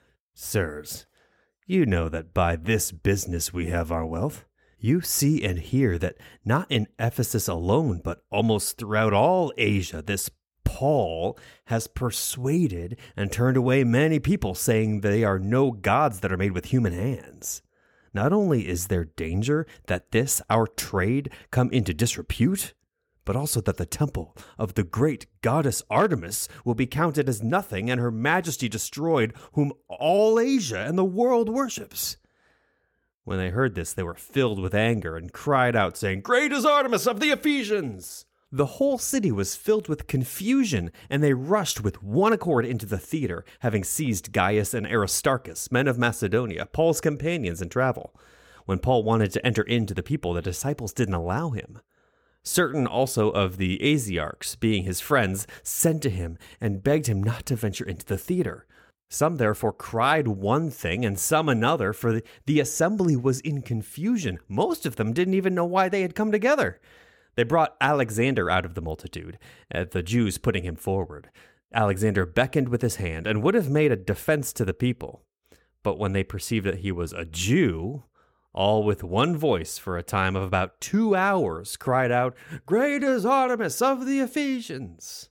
Sirs, you know that by this business we have our wealth. You see and hear that not in Ephesus alone, but almost throughout all Asia, this Paul has persuaded and turned away many people, saying they are no gods that are made with human hands. Not only is there danger that this, our trade, come into disrepute, but also that the temple of the great goddess Artemis will be counted as nothing and her majesty destroyed, whom all Asia and the world worships. When they heard this, they were filled with anger and cried out, saying, Great is Artemis of the Ephesians! The whole city was filled with confusion, and they rushed with one accord into the theater, having seized Gaius and Aristarchus, men of Macedonia, Paul's companions in travel. When Paul wanted to enter into the people, the disciples didn't allow him. Certain also of the Asiarchs, being his friends, sent to him and begged him not to venture into the theater. Some therefore cried one thing and some another, for the, the assembly was in confusion. Most of them didn't even know why they had come together. They brought Alexander out of the multitude, the Jews putting him forward. Alexander beckoned with his hand and would have made a defense to the people. But when they perceived that he was a Jew, all with one voice for a time of about two hours cried out, Great is Artemis of the Ephesians!